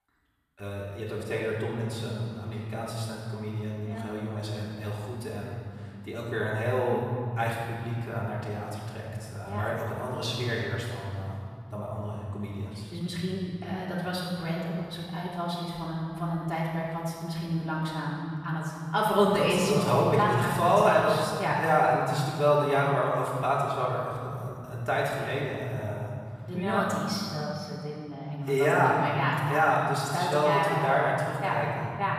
Uh, je hebt ook Taylor Tomlinson, een Amerikaanse stand-up comedian die ja. nog heel jong is en heel goed en die ook weer een heel eigen publiek uh, naar theater trekt, uh, ja. maar ook een andere sfeer heerst dan. Uh, dan bij andere comedians. Dus misschien uh, dat Russell Brand ook nog een soort uitwas is van een, van een tijdperk wat misschien nu langzaam aan het afronden dat, is. Dat hoop ik in ieder geval. En dat, ja. ja, en het is natuurlijk wel de jaren waar we over praten. Is wel weer echt een, een tijd geleden. Uh, de 90 ja. zoals zoals het in uh, Engeland ja. Het noemen. Ja, ja Ja, dus het is wel dat we daar naar terugkijken. Ja,